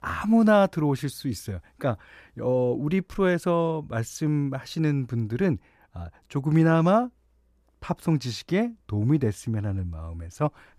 아무나 들어오실 수 있어요. 그러니까, 우리 프로에서 말씀하시는 분들은 조금이나마... 합성 지식에 도움이 됐으면 하는 마음에서